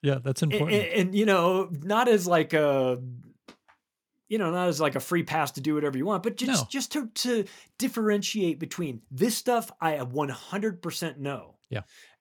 Yeah that's important. And, and, and you know not as like a you know not as like a free pass to do whatever you want but just no. just to to differentiate between this stuff I have 100% know. Yeah.